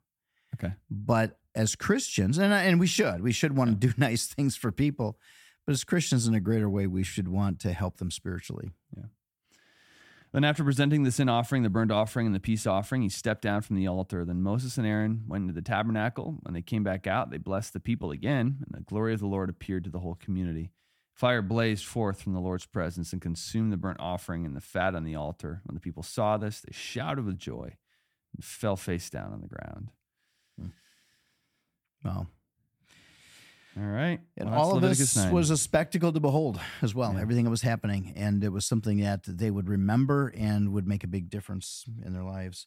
okay but as christians and, I, and we should we should want yeah. to do nice things for people but as christians in a greater way we should want to help them spiritually yeah then after presenting the sin offering the burnt offering and the peace offering he stepped down from the altar then moses and aaron went into the tabernacle and they came back out they blessed the people again and the glory of the lord appeared to the whole community fire blazed forth from the lord's presence and consumed the burnt offering and the fat on the altar when the people saw this they shouted with joy and fell face down on the ground wow all right well, and all of Leviticus this 9. was a spectacle to behold as well yeah. everything that was happening and it was something that they would remember and would make a big difference in their lives